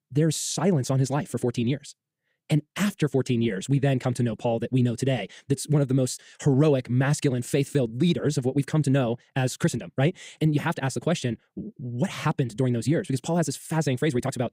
there's silence on his life for 14 years. And after 14 years, we then come to know Paul that we know today, that's one of the most heroic, masculine, faith filled leaders of what we've come to know as Christendom, right? And you have to ask the question what happened during those years? Because Paul has this fascinating phrase where he talks about